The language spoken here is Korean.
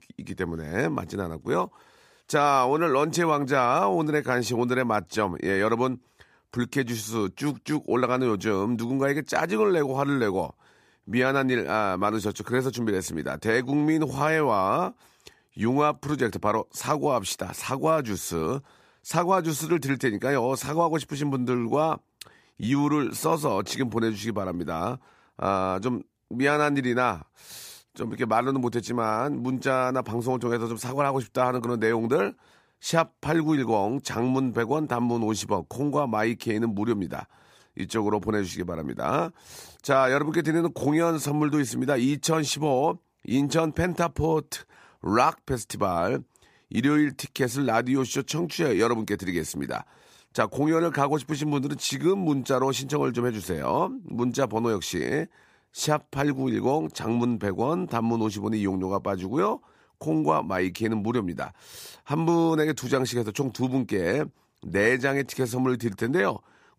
있기 때문에 맞진 않았고요 자 오늘 런치의 왕자 오늘의 간식 오늘의 맛점 예 여러분 불쾌주스 쭉쭉 올라가는 요즘 누군가에게 짜증을 내고 화를 내고 미안한 일아 많으셨죠 그래서 준비를 했습니다 대국민 화해와 융합 프로젝트 바로 사과합시다 사과주스 사과주스를 드릴 테니까요 사과하고 싶으신 분들과 이유를 써서 지금 보내주시기 바랍니다 아좀 미안한 일이나 좀 이렇게 말로는 못했지만, 문자나 방송을 통해서 좀 사과를 하고 싶다 하는 그런 내용들, 샵8910, 장문 100원, 단문 50원, 콩과 마이 케이는 무료입니다. 이쪽으로 보내주시기 바랍니다. 자, 여러분께 드리는 공연 선물도 있습니다. 2015 인천 펜타포트 락 페스티벌, 일요일 티켓을 라디오쇼 청취해 여러분께 드리겠습니다. 자, 공연을 가고 싶으신 분들은 지금 문자로 신청을 좀 해주세요. 문자 번호 역시. 샵8910 장문 100원 단문 50원의 이용료가 빠지고요 콩과 마이키에는 무료입니다 한 분에게 두 장씩 해서 총두 분께 네 장의 티켓 선물을 드릴 텐데요